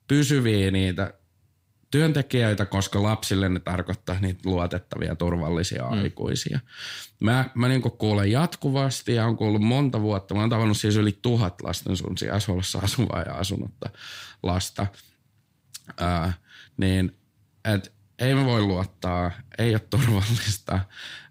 pysyviä niitä työntekijöitä, koska lapsille ne tarkoittaa niitä luotettavia turvallisia mm. aikuisia. Mä, mä niinku kuulen jatkuvasti ja on kuullut monta vuotta. Mä oon tavannut siis yli tuhat lasten sun sijaisuolossa asuvaa ja asunutta lasta. Ää, niin, et, ei me voi luottaa, ei ole turvallista.